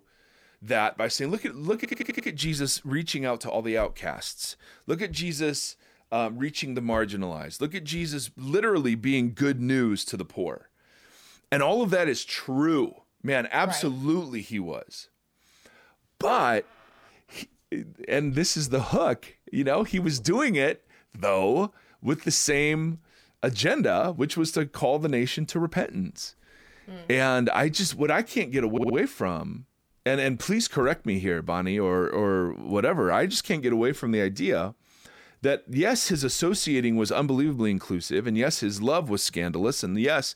that by saying, "Look at look at Jesus reaching out to all the outcasts. Look at Jesus um, reaching the marginalized. Look at Jesus literally being good news to the poor." And all of that is true, man. Absolutely, right. he was. But, he, and this is the hook, you know, he was doing it though with the same. Agenda, which was to call the nation to repentance. Mm. And I just what I can't get away from, and, and please correct me here, Bonnie, or or whatever, I just can't get away from the idea that yes, his associating was unbelievably inclusive, and yes, his love was scandalous, and yes,